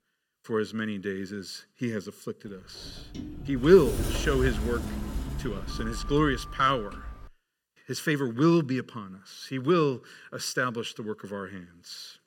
for as many days as he has afflicted us. He will show his work to us and his glorious power. His favor will be upon us. He will establish the work of our hands.